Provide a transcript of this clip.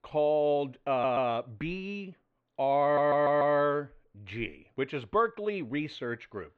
called uh, BRG, which is Berkeley Research Group.